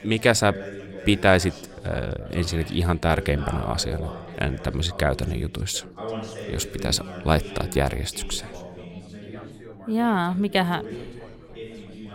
mikä sä pitäisit ensinnäkin ihan tärkeimpänä asiana tämmöisissä käytännön jutuissa, jos pitäisi laittaa järjestykseen? Jaa, mikähän